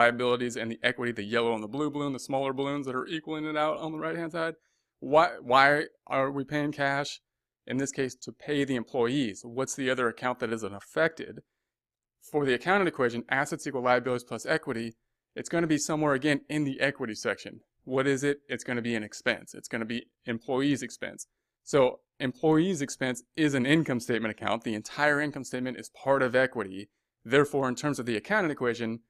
and the equity the yellow and the blue balloon the smaller balloons that are equaling it out on the right hand side why why are we paying cash in this case to pay the employees what's the other account that isn't affected for the accounting equation assets equal liabilities plus equity it's going to be somewhere again in the equity section what is it it's going to be an expense it's going to be employees expense so Employees expense is an income statement account. The entire income statement is part of equity. Therefore, in terms of the accounting equation,